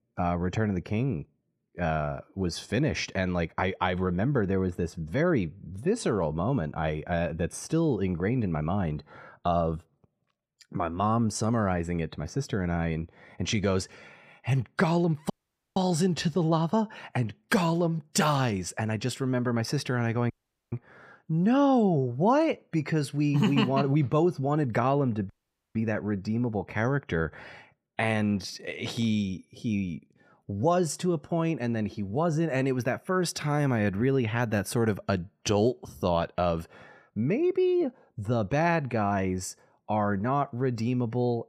uh return of the king uh was finished and like i I remember there was this very visceral moment i uh that's still ingrained in my mind of my mom summarizing it to my sister and i and and she goes and Gollum falls into the lava, and Gollum dies, and I just remember my sister and I going no what because we we wanted we both wanted gollum to be that redeemable character and he he was to a point and then he wasn't and it was that first time i had really had that sort of adult thought of maybe the bad guys are not redeemable